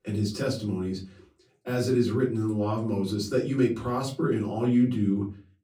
and his testimonies, as it is written in the law of Moses, that you may prosper in all you do